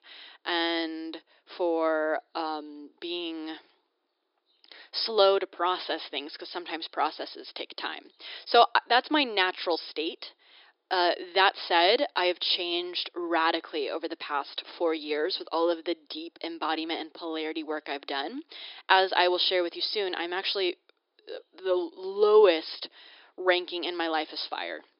and for um, being slow to process things because sometimes processes take time so that's my natural state uh, that said I have changed radically over the past four years with all of the deep embodiment and polarity work I've done as I will share with you soon I'm actually the lowest ranking in my life is fire